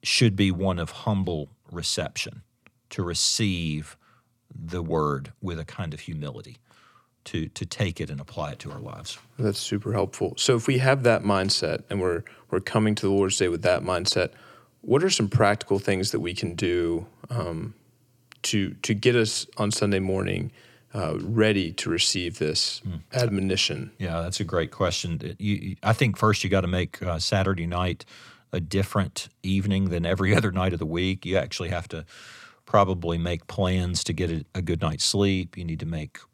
should be one of humble reception to receive the Word with a kind of humility to to take it and apply it to our lives. That's super helpful. So if we have that mindset and we're we're coming to the Lord's day with that mindset, what are some practical things that we can do um to to get us on Sunday morning uh ready to receive this mm. admonition. Yeah, that's a great question. You, I think first you got to make uh, Saturday night a different evening than every other night of the week. You actually have to probably make plans to get a good night's sleep you need to make